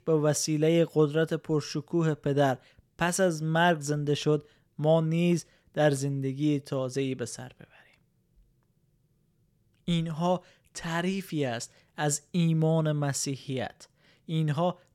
به وسیله قدرت پرشکوه پدر پس از مرگ زنده شد ما نیز در زندگی تازهای به سر ببریم اینها تعریفی است از ایمان مسیحیت اینها